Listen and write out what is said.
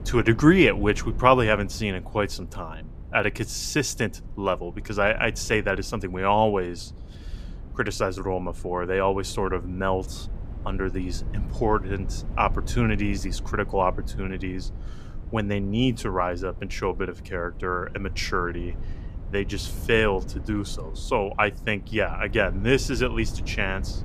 to a degree at which we probably haven't seen in quite some time at a consistent level, because I, I'd say that is something we always criticize Roma for. They always sort of melt under these important opportunities, these critical opportunities. When they need to rise up and show a bit of character and maturity, they just fail to do so. So I think, yeah, again, this is at least a chance